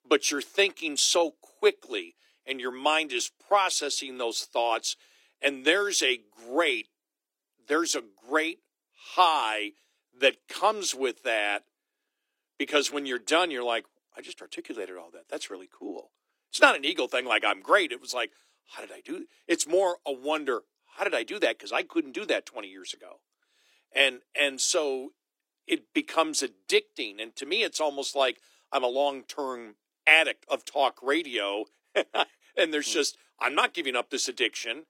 but you're thinking so quickly and your mind is processing those thoughts. And there's a great, there's a great, high that comes with that because when you're done, you're like, I just articulated all that. That's really cool. It's not an ego thing like I'm great. It was like, how did I do? It? It's more a wonder how did I do that because I couldn't do that 20 years ago and and so it becomes addicting And to me it's almost like I'm a long-term addict of talk radio and there's hmm. just I'm not giving up this addiction.